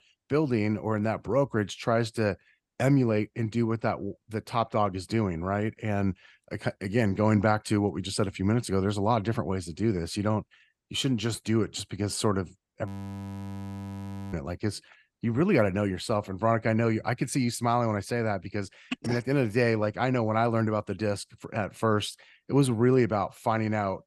building or in that brokerage tries to emulate and do what that the top dog is doing. Right. And again, going back to what we just said a few minutes ago, there's a lot of different ways to do this. You don't, you shouldn't just do it just because sort of everyone doing it like it's you really got to know yourself and Veronica I know you I could see you smiling when I say that because I mean, at the end of the day like I know when I learned about the disc for, at first it was really about finding out